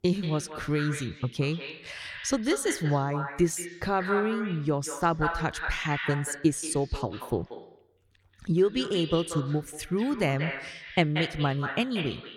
it was crazy okay so, this is why discovering your sabotage patterns is so powerful. You'll be able to move through them and make money anyway.